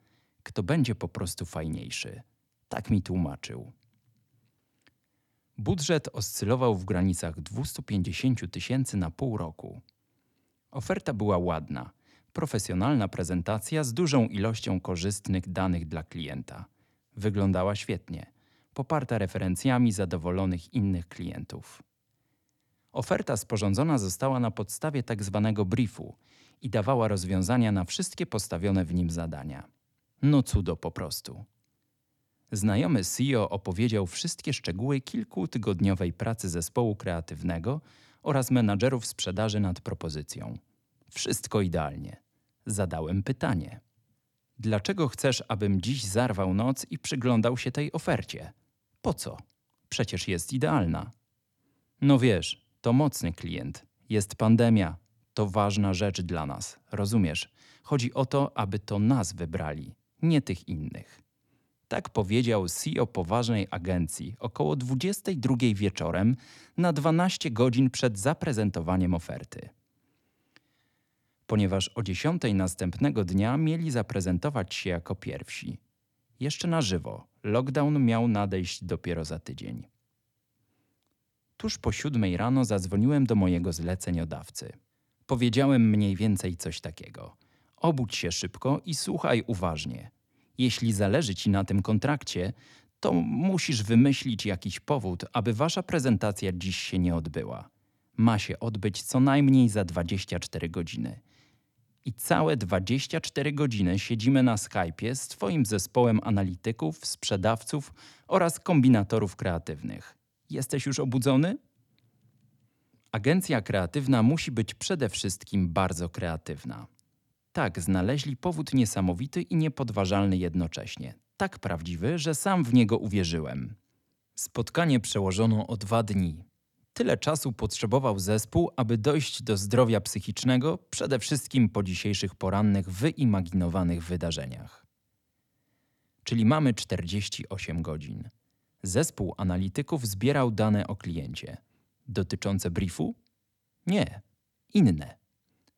kto będzie po prostu fajniejszy. Tak mi tłumaczył. Budżet oscylował w granicach 250 tysięcy na pół roku. Oferta była ładna, profesjonalna prezentacja z dużą ilością korzystnych danych dla klienta. Wyglądała świetnie, poparta referencjami zadowolonych innych klientów. Oferta sporządzona została na podstawie tak zwanego briefu i dawała rozwiązania na wszystkie postawione w nim zadania. No cudo po prostu. Znajomy CEO opowiedział wszystkie szczegóły kilkutygodniowej pracy zespołu kreatywnego oraz menadżerów sprzedaży nad propozycją. Wszystko idealnie. Zadałem pytanie. Dlaczego chcesz, abym dziś zarwał noc i przyglądał się tej ofercie? Po co? Przecież jest idealna. No wiesz, to mocny klient. Jest pandemia. To ważna rzecz dla nas, rozumiesz. Chodzi o to, aby to nas wybrali, nie tych innych. Tak powiedział CEO poważnej agencji około 22 wieczorem na 12 godzin przed zaprezentowaniem oferty. Ponieważ o 10 następnego dnia mieli zaprezentować się jako pierwsi. Jeszcze na żywo, lockdown miał nadejść dopiero za tydzień. Tuż po siódmej rano zadzwoniłem do mojego zleceniodawcy. Powiedziałem mniej więcej coś takiego. Obudź się szybko i słuchaj uważnie. Jeśli zależy ci na tym kontrakcie, to musisz wymyślić jakiś powód, aby wasza prezentacja dziś się nie odbyła. Ma się odbyć co najmniej za 24 godziny. I całe 24 godziny siedzimy na Skype'ie z Twoim zespołem analityków, sprzedawców oraz kombinatorów kreatywnych. Jesteś już obudzony? Agencja kreatywna musi być przede wszystkim bardzo kreatywna. Tak znaleźli powód niesamowity i niepodważalny jednocześnie. Tak prawdziwy, że sam w niego uwierzyłem. Spotkanie przełożono o dwa dni. Tyle czasu potrzebował zespół, aby dojść do zdrowia psychicznego, przede wszystkim po dzisiejszych porannych, wyimaginowanych wydarzeniach. Czyli mamy 48 godzin. Zespół analityków zbierał dane o kliencie. Dotyczące briefu? Nie, inne.